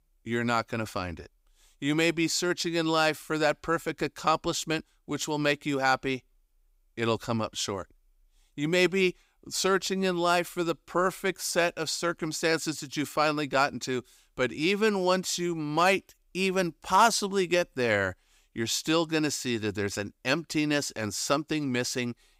You're not going to find it. You may be searching in life for that perfect accomplishment, which will make you happy. It'll come up short. You may be searching in life for the perfect set of circumstances that you've finally gotten to. But even once you might even possibly get there, you're still going to see that there's an emptiness and something missing